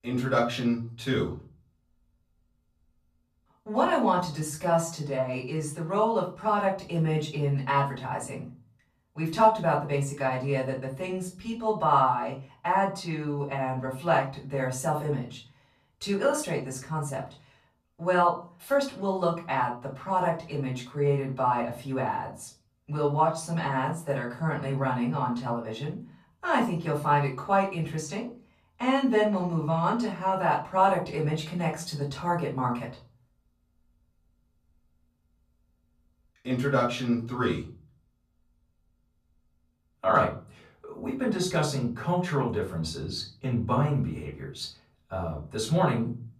Introduction 2 What I want to discuss today is the role of product image in advertising. We've talked about the basic idea that the things people buy add to and reflect their self image. To illustrate this concept, well, first we'll look at the product image created by a few ads. We'll watch some ads that are currently running on television. I think you'll find it quite interesting. And then we'll move on to how that product image connects to the target market. Introduction 3. All right, we've been discussing cultural differences in buying behaviors. Uh, this morning,